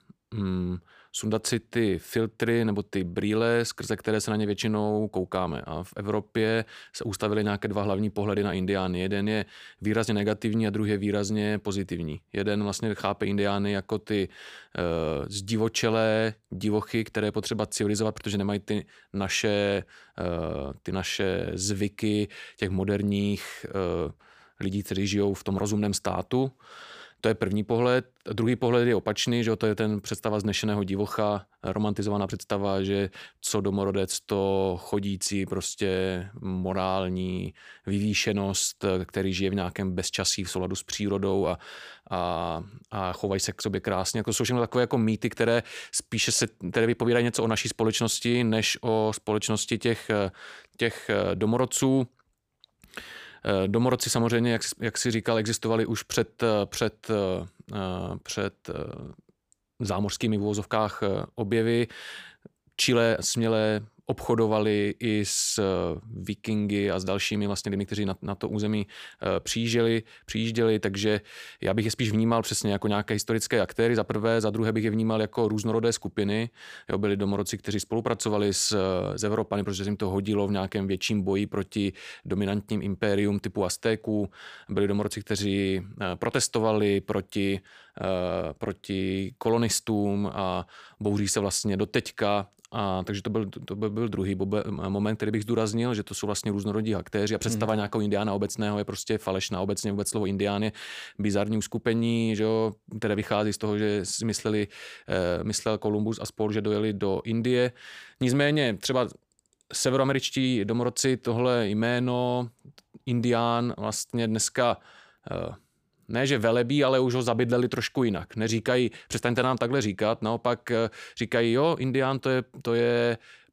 Hmm, sundat si ty filtry nebo ty brýle, skrze které se na ně většinou koukáme. A v Evropě se ustavily nějaké dva hlavní pohledy na Indiány. Jeden je výrazně negativní a druhý je výrazně pozitivní. Jeden vlastně chápe Indiány jako ty uh, zdivočelé divochy, které potřeba civilizovat, protože nemají ty naše, uh, ty naše zvyky těch moderních uh, lidí, kteří žijou v tom rozumném státu. To je první pohled. Druhý pohled je opačný, že To je ten představa znešeného divocha, romantizovaná představa, že co domorodec, to chodící prostě morální vyvýšenost, který žije v nějakém bezčasí v souladu s přírodou a, a, a chovají se k sobě krásně. Jako jsou všechno takové jako mýty, které spíše se které vypovídají něco o naší společnosti než o společnosti těch, těch domorodců. Domorodci samozřejmě, jak, jak si říkal, existovali už před, před, před zámořskými vůzovkách objevy. Čile směle Obchodovali i s vikingy a s dalšími, vlastně lidmi, kteří na, na to území přijížděli. Takže já bych je spíš vnímal přesně jako nějaké historické aktéry, za prvé, za druhé bych je vnímal jako různorodé skupiny. Jo, byli domorodci, kteří spolupracovali s, s Evropany, protože jim to hodilo v nějakém větším boji proti dominantním impérium typu Aztéků. Byli domorodci, kteří protestovali proti, proti kolonistům a bouří se vlastně do doteďka. A, takže to byl, to byl druhý bobe, moment, který bych zdůraznil: že to jsou vlastně různorodí aktéři a představa nějakého indiána obecného je prostě falešná obecně, vůbec slovo indián je bizarní úskupení, že že které vychází z toho, že mysleli, uh, myslel Kolumbus a spol, že dojeli do Indie. Nicméně, třeba severoameričtí domorodci tohle jméno, indián, vlastně dneska. Uh, ne, že velebí, ale už ho zabydleli trošku jinak. Neříkají, přestaňte nám takhle říkat. Naopak říkají, jo, Indián, to je, to je